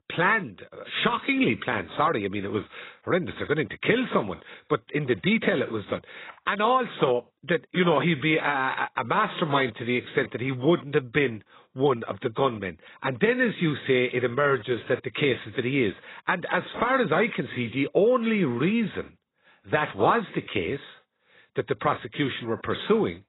planned, shockingly planned. Sorry, I mean it was horrendous. They're going to kill someone, but in the detail, it was done. And also, that, you know, he'd be a, a mastermind to the extent that he wouldn't have been one of the gunmen. And then, as you say, it emerges that the case is that he is. And as far as I can see, the only reason that was the case that the prosecution were pursuing